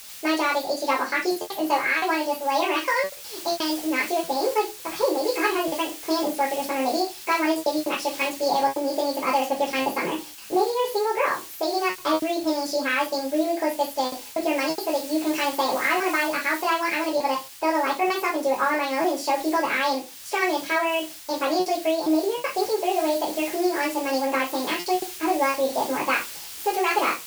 My job is H E double hockey sticks. And so I want to just lay around and not do a thing. Like Okay, maybe God has a different plan in store for your summer. Maybe God wanted to give you some extra time to be able to meet the needs of others with your time this summer. Maybe you're a single girl saving up every penny she has, being really close fisted with your money so that you can kind of say, Well, I wanna buy a house that I want. I wanna be able to build a life for myself and do it all on my own and show people that I am strong and empowered. And financially free. And maybe you're not thinking through the ways that you're clinging on to money when God's saying, actually, I would love for you to give more of that. So, to wrap it up,